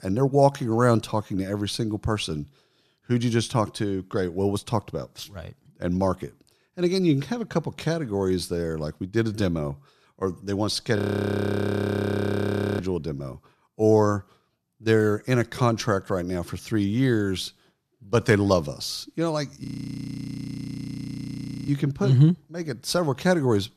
and they're walking around talking to every single person. Who'd you just talk to? Great. What well, was talked about? Right. And market. And again, you can have a couple categories there. Like we did a mm-hmm. demo, or they want to schedule a demo. Or they're in a contract right now for three years, but they love us. You know, like you can put, mm-hmm. make it several categories,